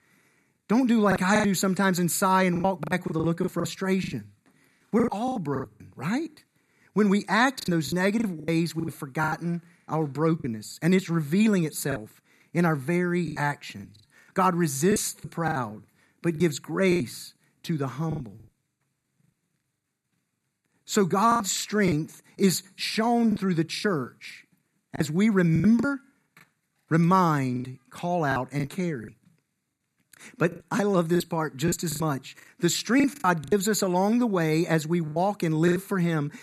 Don't do like I do sometimes and sigh and walk back with a look of frustration. We're all broken, right? When we act in those negative ways, we have forgotten our brokenness, and it's revealing itself in our very actions. God resists the proud, but gives grace to the humble. So God's strength is shown through the church as we remember, remind, call out, and carry. But I love this part just as much. The strength God gives us along the way as we walk and live for Him